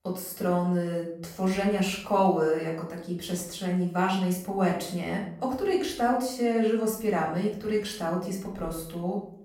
od strony tworzenia szkoły jako takiej przestrzeni ważnej społecznie, o której kształt się żywo spieramy i której kształt jest po prostu